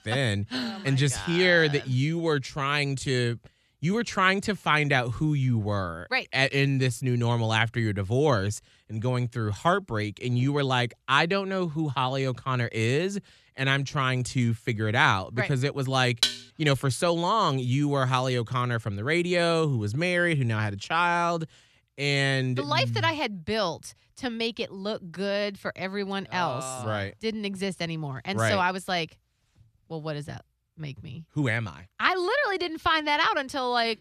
then oh and just God. hear that you were trying to you were trying to find out who you were, right, at, in this new normal after your divorce and going through heartbreak, and you were like, "I don't know who Holly O'Connor is," and I'm trying to figure it out because right. it was like, you know, for so long you were Holly O'Connor from the radio, who was married, who now had a child, and the life that I had built to make it look good for everyone else oh, right. didn't exist anymore, and right. so I was like, "Well, what is that?" Make me. Who am I? I literally didn't find that out until